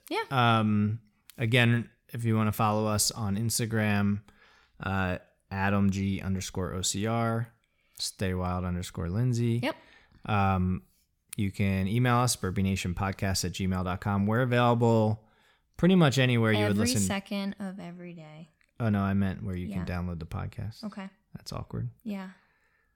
Yeah. Um, again, if you want to follow us on instagram, uh, Adam g underscore oCR, stay wild underscore Lindsay. yep, um, you can email us, podcast at gmail We're available. Pretty much anywhere every you would listen. Every second of every day. Oh no, I meant where you yeah. can download the podcast. Okay, that's awkward. Yeah,